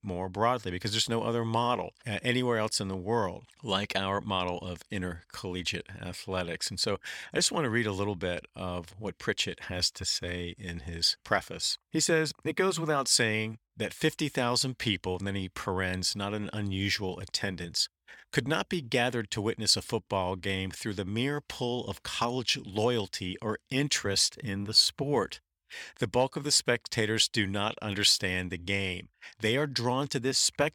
more broadly, because there's no other model anywhere else in the world like our model of intercollegiate athletics. And so I just want to read a little bit of what Pritchett has to say in his preface. He says, it goes without saying that 50,000 people, Then he parens, not an unusual attendance, could not be gathered to witness a football game through the mere pull of college loyalty or interest in the sport. The bulk of the spectators do not understand the game. They are drawn to this